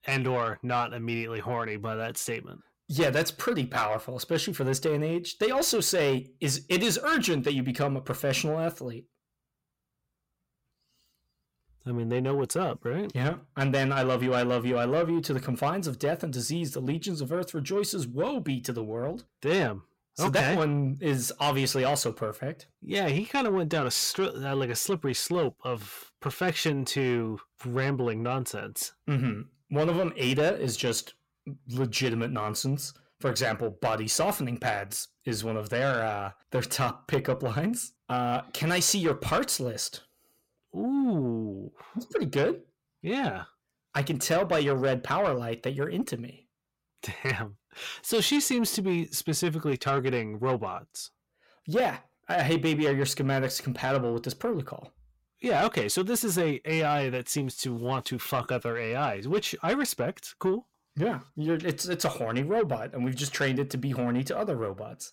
and or not immediately horny by that statement. Yeah, that's pretty powerful, especially for this day and age. They also say, is it is urgent that you become a professional athlete i mean they know what's up right yeah and then i love you i love you i love you to the confines of death and disease the legions of earth rejoices woe be to the world damn so okay. that one is obviously also perfect yeah he kind of went down a stri- like a slippery slope of perfection to rambling nonsense Mm-hmm. one of them ada is just legitimate nonsense for example body softening pads is one of their uh their top pickup lines uh can i see your parts list Ooh, that's pretty good. Yeah, I can tell by your red power light that you're into me. Damn. So she seems to be specifically targeting robots. Yeah. Uh, hey, baby, are your schematics compatible with this protocol? Yeah. Okay. So this is a AI that seems to want to fuck other AIs, which I respect. Cool. Yeah, you're, it's it's a horny robot, and we've just trained it to be horny to other robots.